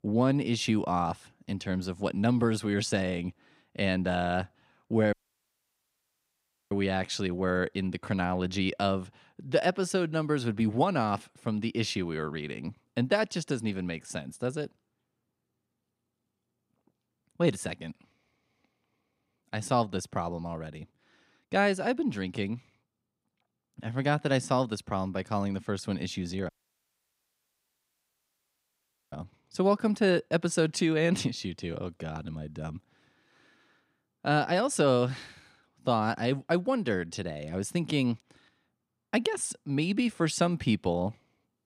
one issue off in terms of what numbers we were saying and uh, where we actually were in the chronology of the episode numbers, would be one off from the issue we were reading. And that just doesn't even make sense, does it? Wait a second. I solved this problem already. Guys, I've been drinking. I forgot that I solved this problem by calling the first one issue zero. So welcome to episode two and issue two. Oh god, am I dumb? Uh, I also thought I—I I wondered today. I was thinking, I guess maybe for some people,